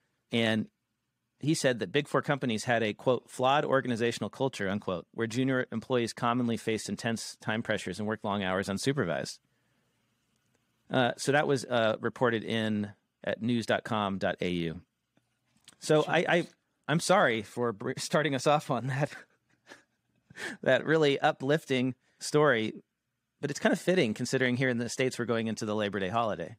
and he said that big four companies had a, quote, flawed organizational culture, unquote, where junior employees commonly faced intense time pressures and worked long hours unsupervised. Uh, so that was uh, reported in at news.com.au. So I, I, I'm i sorry for starting us off on that, that really uplifting story. But it's kind of fitting considering here in the States, we're going into the Labor Day holiday.